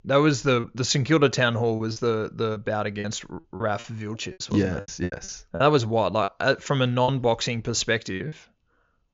That was the the St Kilda Town Hall was the the bout against Raff Vilches, wasn't yes, it? Yes, yes. And that was what, like, from a non boxing perspective,